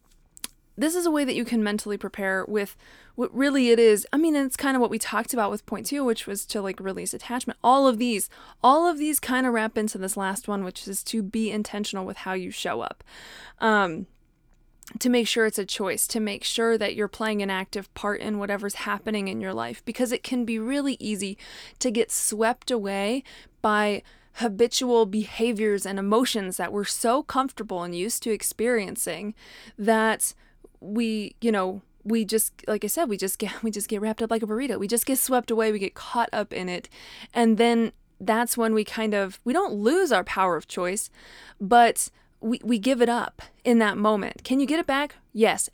This is a way that you can mentally prepare with what really it is. I mean, it's kind of what we talked about with point two, which was to like release attachment. All of these, all of these, kind of wrap into this last one, which is to be intentional with how you show up. Um to make sure it's a choice to make sure that you're playing an active part in whatever's happening in your life because it can be really easy to get swept away by habitual behaviors and emotions that we're so comfortable and used to experiencing that we you know we just like I said we just get we just get wrapped up like a burrito we just get swept away we get caught up in it and then that's when we kind of we don't lose our power of choice but we, we give it up in that moment. Can you get it back? Yes,